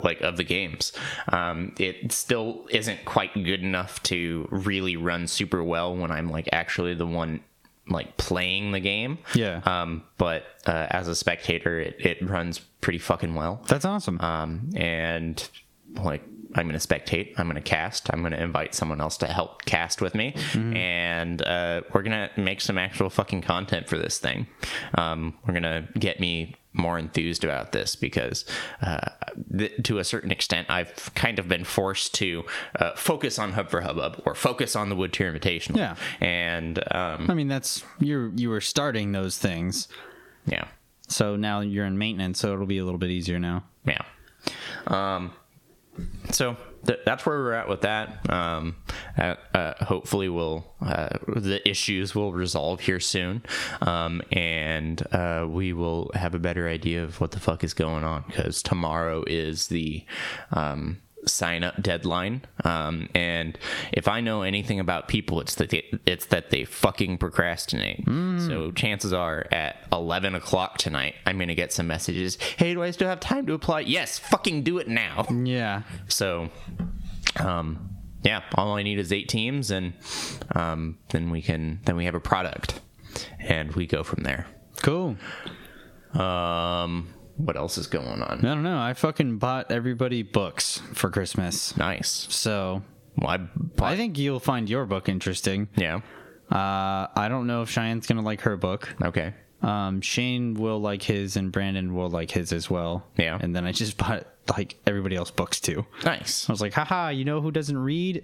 like of the games. Um it still isn't quite good enough to really run super well when I'm like actually the one like playing the game. Yeah. Um but uh as a spectator it it runs pretty fucking well. That's awesome. Um and like I'm going to spectate, I'm going to cast, I'm going to invite someone else to help cast with me mm-hmm. and uh we're going to make some actual fucking content for this thing. Um we're going to get me more enthused about this because uh to a certain extent i've kind of been forced to uh, focus on hub for hubbub or focus on the wood tier imitation yeah and um i mean that's you're you were starting those things yeah so now you're in maintenance so it'll be a little bit easier now yeah um so th- that's where we're at with that um uh hopefully we'll uh, the issues will resolve here soon, um, and uh, we will have a better idea of what the fuck is going on. Because tomorrow is the um, sign up deadline, um, and if I know anything about people, it's that they, it's that they fucking procrastinate. Mm. So chances are, at eleven o'clock tonight, I'm gonna get some messages. Hey, do I still have time to apply? Yes, fucking do it now. Yeah. So, um, yeah, all I need is eight teams, and. Um, then we can then we have a product, and we go from there. Cool. Um, what else is going on? I don't know. I fucking bought everybody books for Christmas. Nice. So, well, I probably... I think you'll find your book interesting. Yeah. Uh, I don't know if Cheyenne's gonna like her book. Okay. Um, Shane will like his, and Brandon will like his as well. Yeah. And then I just bought like everybody else books too. Nice. I was like, haha! You know who doesn't read